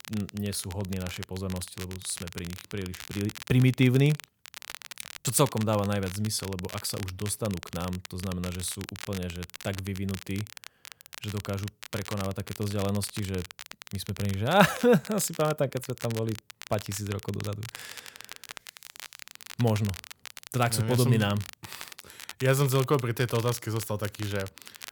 nie sú hodní našej pozornosti, lebo sme pri nich príliš príli, primitívni. Čo celkom dáva najviac zmysel, lebo ak sa už dostanú k nám, to znamená, že sú úplne že tak vyvinutí, že dokážu prekonávať takéto vzdialenosti, že my sme pre nich, že asi ah, pamätám, keď sme tam boli 5000 rokov dozadu. Možno. To tak ja sú ja podobní som, nám. Ja som celkovo pri tejto otázke zostal taký, že